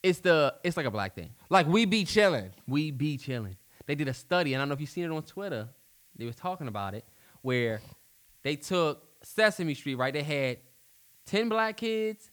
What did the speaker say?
is it? it's the—it's like a black thing. Like we be chilling, we be chilling. They did a study, and I don't know if you've seen it on Twitter. They were talking about it, where they took Sesame Street, right? They had. 10 black kids,